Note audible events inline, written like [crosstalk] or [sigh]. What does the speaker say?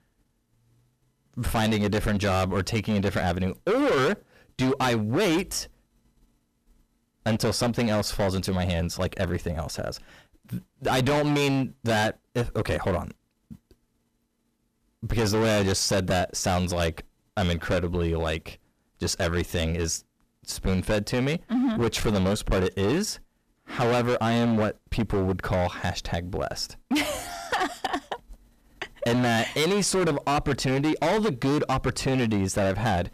Finding a different job or taking a different avenue, or do I wait until something else falls into my hands like everything else has? I don't mean that if okay, hold on. Because the way I just said that sounds like I'm incredibly like just everything is spoon fed to me, mm-hmm. which for the most part it is. However, I am what people would call hashtag blessed. [laughs] and that any sort of opportunity all the good opportunities that i've had